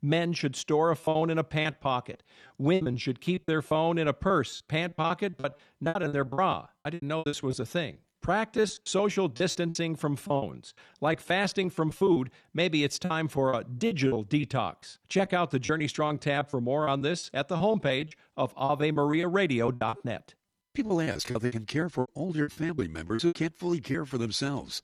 Men should store a phone in a pant pocket. Women should keep their phone in a purse, pant pocket, but not in their bra. I didn't know this was a thing. Practice social distancing from phones. Like fasting from food, maybe it's time for a digital detox. Check out the Journey Strong tab for more on this at the homepage of AveMariaRadio.net. People ask how they can care for older family members who can't fully care for themselves.